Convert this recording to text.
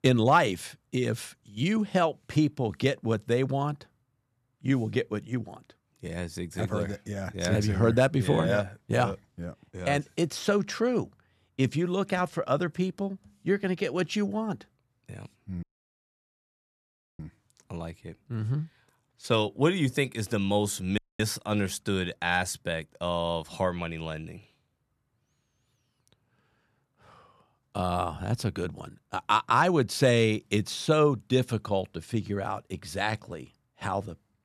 in life, if you help people get what they want, you will get what you want. Yes, exactly. Yeah, exactly. Yeah. Have you heard that before? Yeah. Yeah. yeah. yeah. And it's so true. If you look out for other people, you're going to get what you want. Yeah. Mm, I like it. Mm-hmm. So, what do you think is the most misunderstood aspect of hard money lending? Uh, that's a good one. I, I would say it's so difficult to figure out exactly how the